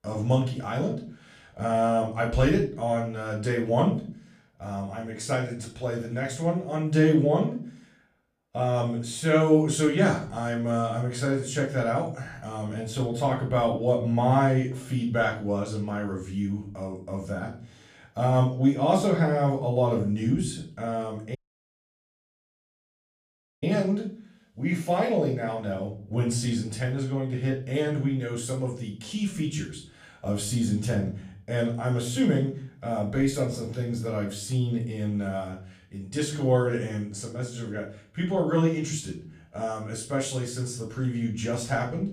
of Monkey Island. Um, I played it on uh, day one. Um, I'm excited to play the next one on day one. Um, so so yeah, I'm, uh, I'm excited to check that out. Um, and so we'll talk about what my feedback was and my review of, of that. Um, we also have a lot of news, um, and we finally now know when season 10 is going to hit, and we know some of the key features of season 10. And I'm assuming, uh, based on some things that i've seen in uh in discord and some messages i've got people are really interested um, especially since the preview just happened